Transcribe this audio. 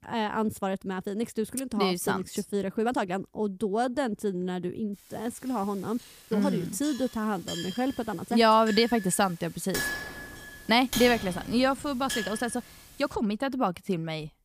ansvaret med Phoenix. Du skulle inte ha 24-7 antagligen och då den tiden när du inte skulle ha honom då mm. har du ju tid att ta hand om dig själv på ett annat sätt. Ja det är faktiskt sant, ja precis. Nej det är verkligen sant. Jag får bara sluta och sen så, jag kommer inte tillbaka till mig